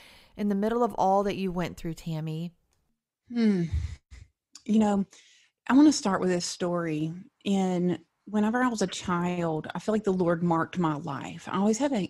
In the middle of all that you went through, Tammy, hmm. you know, I want to start with this story. In. Whenever I was a child, I feel like the Lord marked my life. I always had a,